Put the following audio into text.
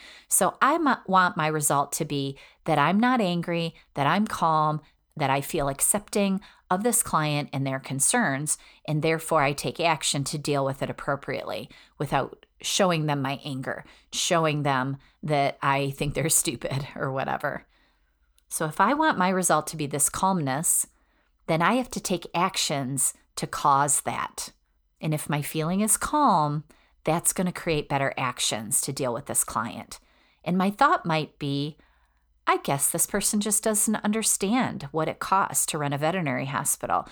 So I want my result to be that I'm not angry, that I'm calm, that I feel accepting of this client and their concerns, and therefore I take action to deal with it appropriately without. Showing them my anger, showing them that I think they're stupid or whatever. So, if I want my result to be this calmness, then I have to take actions to cause that. And if my feeling is calm, that's going to create better actions to deal with this client. And my thought might be I guess this person just doesn't understand what it costs to run a veterinary hospital.